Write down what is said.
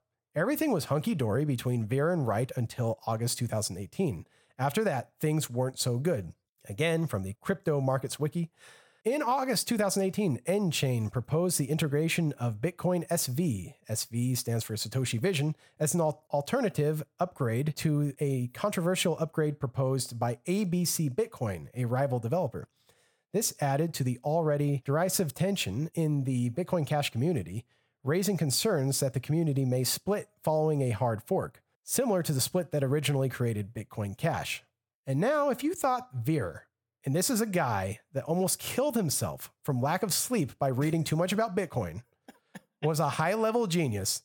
everything was hunky-dory between Veer and Wright until August 2018. After that, things weren't so good. Again, from the Crypto Markets Wiki, in August 2018, Nchain proposed the integration of Bitcoin SV. SV stands for Satoshi Vision as an alternative upgrade to a controversial upgrade proposed by ABC Bitcoin, a rival developer. This added to the already derisive tension in the Bitcoin Cash community, raising concerns that the community may split following a hard fork, similar to the split that originally created Bitcoin Cash. And now, if you thought Veer, and this is a guy that almost killed himself from lack of sleep by reading too much about Bitcoin. Was a high-level genius.